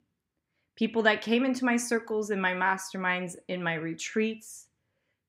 People that came into my circles, in my masterminds, in my retreats.